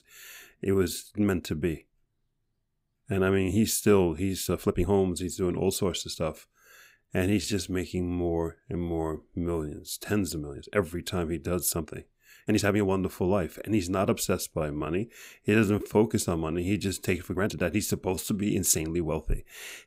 it was meant to be. And I mean, he's still he's uh, flipping homes. He's doing all sorts of stuff, and he's just making more and more millions, tens of millions every time he does something. And he's having a wonderful life and he's not obsessed by money. He doesn't focus on money. He just takes it for granted that he's supposed to be insanely wealthy.